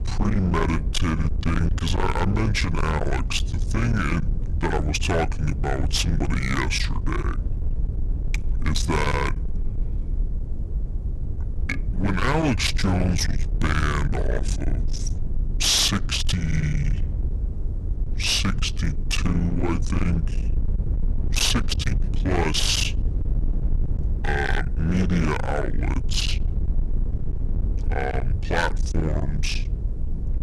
premeditated thing? Because I, I mentioned Alex, the thing that I was talking about with somebody yesterday is that it, when Alex Jones was banned off of 60, 62, I think, 60 plus uh, media outlets, um, platforms,